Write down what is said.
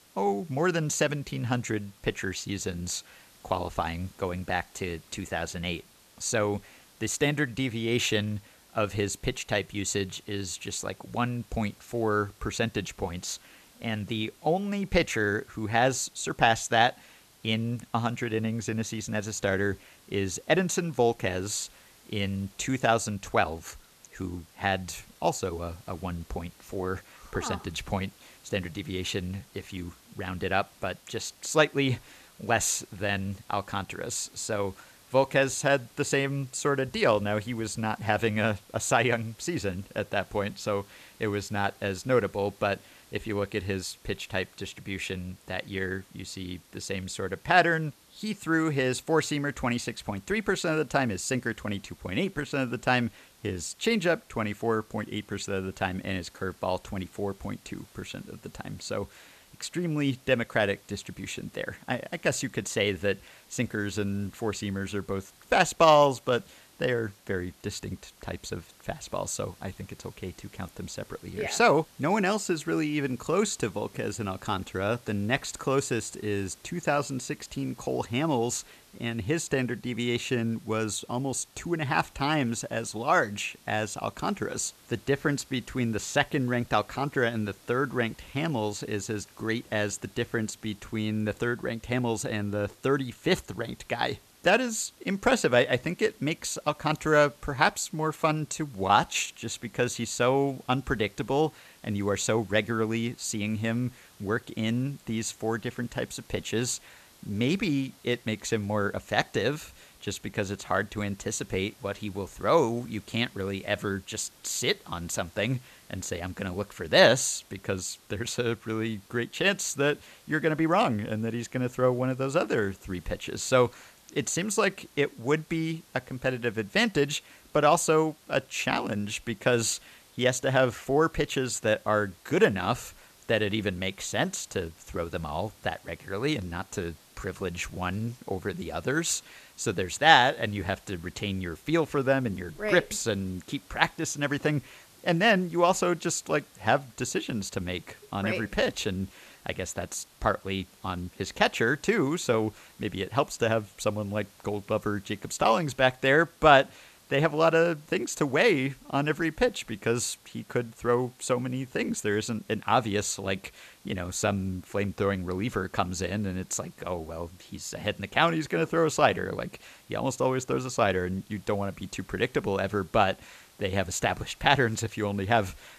oh, more than 1700 pitcher seasons qualifying going back to 2008. So, the standard deviation of his pitch type usage is just like 1.4 percentage points. And the only pitcher who has surpassed that. In 100 innings in a season as a starter is Edinson Volquez in 2012, who had also a, a 1.4 percentage huh. point standard deviation if you round it up, but just slightly less than Alcantara's. So Volquez had the same sort of deal. Now, he was not having a, a Cy Young season at that point, so it was not as notable. But if you look at his pitch type distribution that year, you see the same sort of pattern. He threw his four seamer 26.3% of the time, his sinker 22.8% of the time, his changeup 24.8% of the time, and his curveball 24.2% of the time. So Extremely democratic distribution there. I, I guess you could say that sinkers and four seamers are both fastballs, but. They are very distinct types of fastballs, so I think it's okay to count them separately here. Yeah. So, no one else is really even close to Volquez and Alcantara. The next closest is 2016 Cole Hamels, and his standard deviation was almost two and a half times as large as Alcantara's. The difference between the second ranked Alcantara and the third ranked Hamels is as great as the difference between the third ranked Hamels and the 35th ranked guy. That is impressive. I, I think it makes Alcantara perhaps more fun to watch just because he's so unpredictable and you are so regularly seeing him work in these four different types of pitches. Maybe it makes him more effective just because it's hard to anticipate what he will throw. You can't really ever just sit on something and say, I'm going to look for this because there's a really great chance that you're going to be wrong and that he's going to throw one of those other three pitches. So, it seems like it would be a competitive advantage, but also a challenge because he has to have four pitches that are good enough that it even makes sense to throw them all that regularly and not to privilege one over the others. So there's that, and you have to retain your feel for them and your right. grips and keep practice and everything. And then you also just like have decisions to make on right. every pitch. And I guess that's partly on his catcher, too. So maybe it helps to have someone like gold lover Jacob Stallings back there, but. They have a lot of things to weigh on every pitch because he could throw so many things. There isn't an obvious like, you know, some flamethrowing reliever comes in and it's like, oh well, he's ahead in the count. He's going to throw a slider. Like he almost always throws a slider, and you don't want to be too predictable ever. But they have established patterns if you only have